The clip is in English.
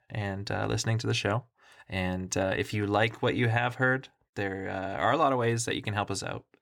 and uh, listening to the show and uh, if you like what you have heard there uh, are a lot of ways that you can help us out